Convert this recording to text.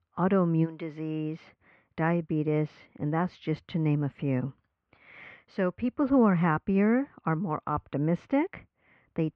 autoimmune disease, diabetes, and that's just to name a few. So, people who are happier are more optimistic. They